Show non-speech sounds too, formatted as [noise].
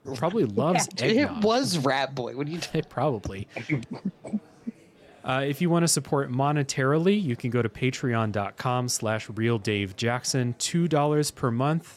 Probably loves. [laughs] yeah, it eggnog. was rat boy. What do you say? [laughs] probably. [laughs] Uh, if you want to support monetarily, you can go to Patreon.com/slash/RealDaveJackson. Two dollars per month